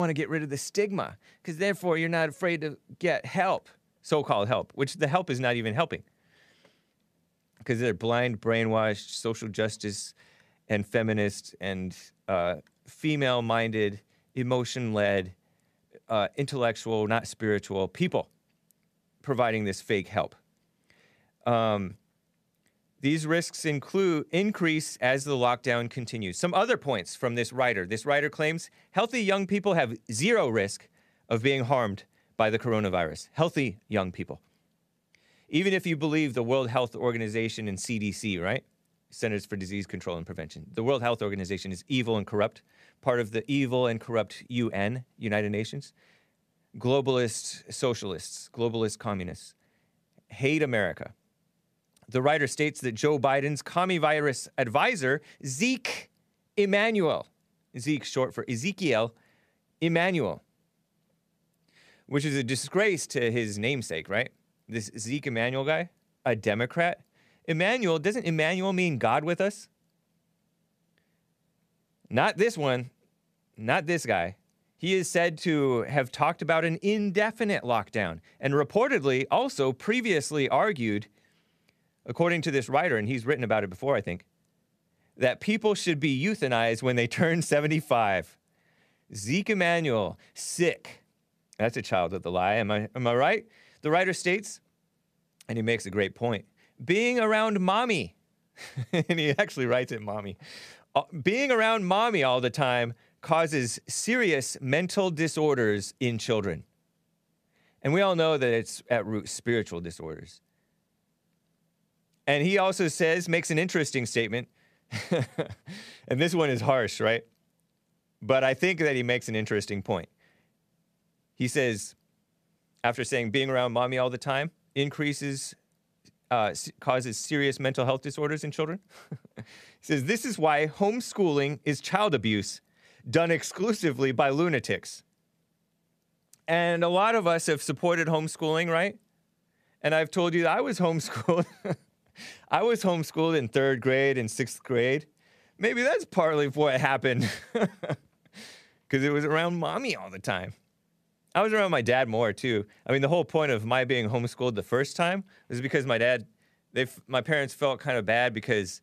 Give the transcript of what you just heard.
to get rid of the stigma, because therefore you're not afraid to get help. So-called help, which the help is not even helping, because they're blind, brainwashed social justice and feminist and uh, female-minded, emotion-led, uh, intellectual, not spiritual, people providing this fake help. Um, these risks include increase as the lockdown continues. Some other points from this writer, this writer claims, healthy young people have zero risk of being harmed. By the coronavirus, healthy young people. Even if you believe the World Health Organization and CDC, right? Centers for Disease Control and Prevention. The World Health Organization is evil and corrupt, part of the evil and corrupt UN, United Nations. Globalist socialists, globalist communists hate America. The writer states that Joe Biden's commie virus advisor, Zeke Emmanuel, Zeke short for Ezekiel Emmanuel. Which is a disgrace to his namesake, right? This Zeke Emanuel guy, a Democrat. Emanuel, doesn't Emmanuel mean God with us? Not this one, not this guy. He is said to have talked about an indefinite lockdown, and reportedly also previously argued, according to this writer and he's written about it before, I think that people should be euthanized when they turn 75. Zeke Emanuel, sick. That's a child of the lie. Am I, am I right? The writer states, and he makes a great point. "Being around Mommy," and he actually writes it, "Mommy, uh, being around mommy all the time causes serious mental disorders in children. And we all know that it's at root spiritual disorders. And he also says, makes an interesting statement And this one is harsh, right? But I think that he makes an interesting point. He says, after saying being around mommy all the time increases, uh, s- causes serious mental health disorders in children, he says, this is why homeschooling is child abuse done exclusively by lunatics. And a lot of us have supported homeschooling, right? And I've told you that I was homeschooled. I was homeschooled in third grade and sixth grade. Maybe that's partly what happened, because it was around mommy all the time. I was around my dad more too. I mean, the whole point of my being homeschooled the first time was because my dad, they, f- my parents felt kind of bad because